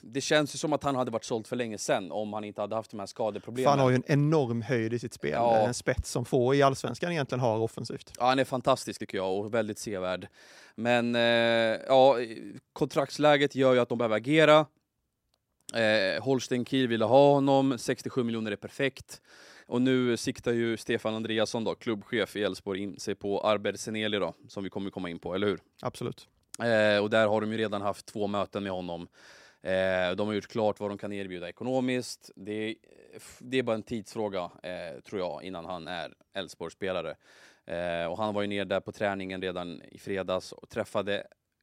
det känns som att han hade varit såld för länge sen om han inte hade haft de här skadeproblemen. Han har ju en enorm höjd i sitt spel, ja. en spets som få i allsvenskan egentligen har offensivt. Ja, han är fantastisk tycker jag och väldigt sevärd. Men ja, kontraktsläget gör ju att de behöver agera. Kiel ville ha honom, 67 miljoner är perfekt. Och nu siktar ju Stefan Andreasson, då, klubbchef i Elfsborg, in sig på Arber Cinelli då, som vi kommer komma in på, eller hur? Absolut. Eh, och där har de ju redan haft två möten med honom. Eh, de har gjort klart vad de kan erbjuda ekonomiskt. Det är, det är bara en tidsfråga, eh, tror jag, innan han är eh, Och Han var ju ner där på träningen redan i fredags och träffade